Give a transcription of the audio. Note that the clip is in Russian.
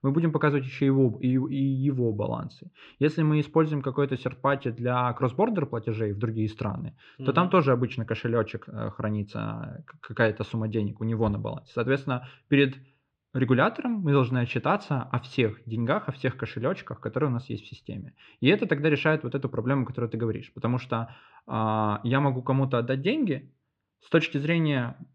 мы будем показывать еще его, и, и его балансы. Если мы используем какой-то серпати для кроссбордер-платежей в другие страны, mm-hmm. то там тоже обычно кошелечек э, хранится, какая-то сумма денег у него на балансе. Соответственно, перед регулятором мы должны отчитаться о всех деньгах, о всех кошелечках, которые у нас есть в системе. И это тогда решает вот эту проблему, о которой ты говоришь. Потому что э, я могу кому-то отдать деньги с точки зрения